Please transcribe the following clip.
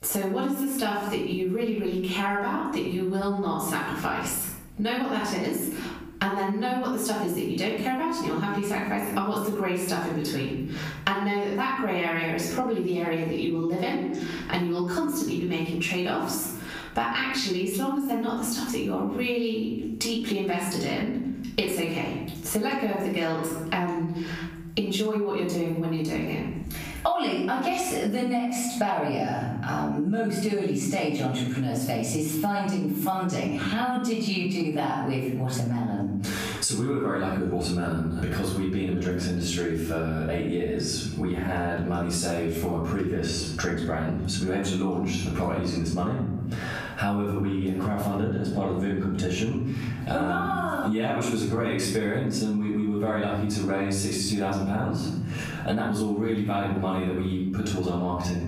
So, what is the stuff that you really, really care about that you will not sacrifice? Know what that is and then know what the stuff is that you don't care about and you will have to sacrifice and what's the grey stuff in between and know that that grey area is probably the area that you will live in and you will constantly be making trade-offs but actually as long as they're not the stuff that you are really deeply invested in it's okay so let go of the guilt and enjoy what you're doing when you're doing it ollie i guess the next barrier um, most early stage entrepreneurs face is finding funding. how did you do that with watermelon? so we were very lucky with watermelon because we've been in the drinks industry for eight years. we had money saved from a previous drinks brand. so we were able to launch the product using this money. however, we crowdfunded as part of the voom competition, um, yeah, which was a great experience. and we, we were very lucky to raise £62,000. and that was all really valuable money that we put towards our marketing.